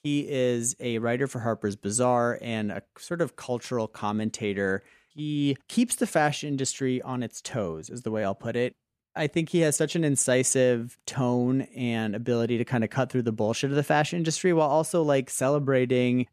is a writer for Harper's Bazaar and a sort of cultural commentator. He keeps the fashion industry on its toes is the way I'll put it i think he has such an incisive tone and ability to kind of cut through the bullshit of the fashion industry while also like celebrating